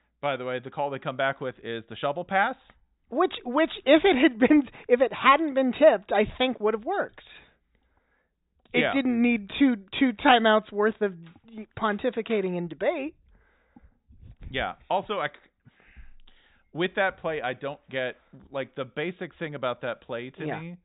by the way, the call they come back with is the shovel pass. Which which if it had been if it hadn't been tipped, I think would have worked. It yeah. didn't need two two timeouts worth of pontificating in debate. Yeah. Also I, with that play, I don't get like the basic thing about that play to yeah. me